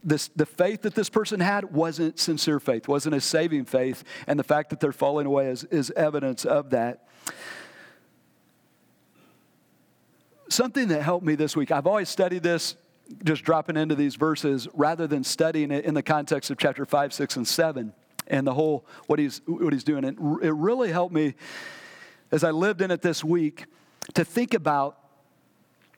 this, the faith that this person had wasn't sincere faith wasn't a saving faith and the fact that they're falling away is, is evidence of that something that helped me this week i've always studied this just dropping into these verses rather than studying it in the context of chapter 5 6 and 7 and the whole what he's, what he's doing and it really helped me as i lived in it this week to think about